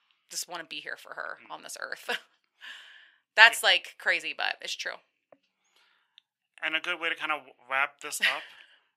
just want to be here for her mm. on this earth. that's yeah. like crazy, but it's true. And a good way to kind of wrap this up.